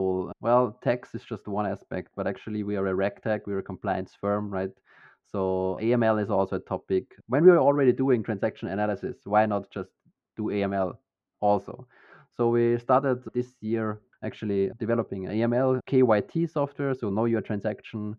well, tax is just one aspect, but actually we are a rec tech, we're a compliance firm, right? So AML is also a topic. When we were already doing transaction analysis, why not just do AML also? So we started this year Actually, developing AML KYT software so know your transaction,